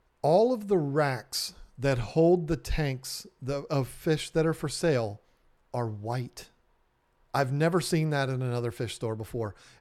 all of the racks that hold the tanks of fish that are for sale are white. I've never seen that in another fish store before.